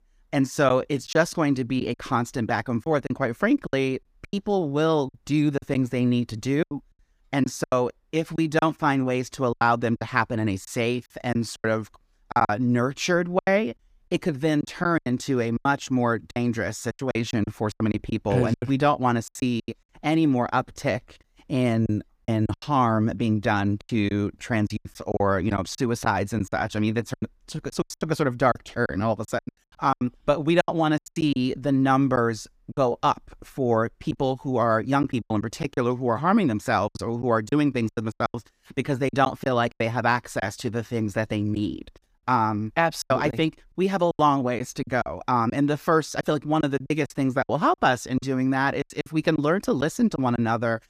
and so it's just going to be a constant back and forth. And quite frankly, people will do the things they need to do, and so if we don't find ways to allow them to happen in a safe and sort of uh, nurtured way. It could then turn into a much more dangerous situation for so many people. and we don't want to see any more uptick in in harm being done to trans youth or, you know, suicides and such. I mean, that turned, a, so it turned so took a sort of dark turn all of a sudden. Um, but we don't want to see the numbers go up for people who are young people, in particular who are harming themselves or who are doing things to themselves because they don't feel like they have access to the things that they need. Um, Absolutely. So I think we have a long ways to go, um, and the first, I feel like, one of the biggest things that will help us in doing that is if we can learn to listen to one another.